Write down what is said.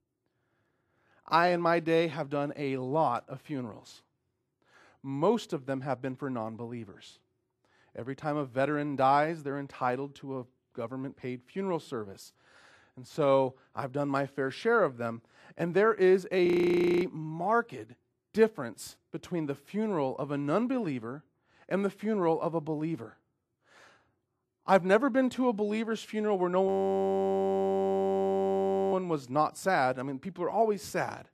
I in my day have done a lot of funerals. Most of them have been for non believers. Every time a veteran dies, they're entitled to a government paid funeral service. And so I've done my fair share of them. And there is a marked difference between the funeral of a non believer and the funeral of a believer. I've never been to a believer's funeral where no one was not sad. I mean, people are always sad